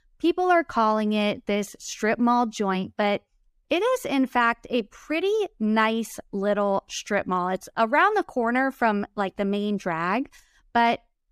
people are calling it this strip mall joint, but it is, in fact, a pretty nice little strip mall. It's around the corner from like the main drag, but